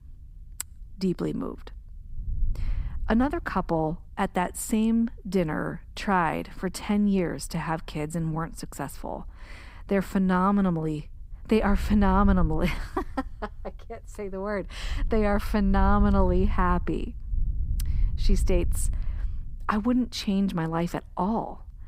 deeply moved. Another couple at that same dinner tried for 10 years to have kids and weren't successful. They're phenomenally, they are phenomenally. I can't say the word. They are phenomenally happy. She states, I wouldn't change my life at all.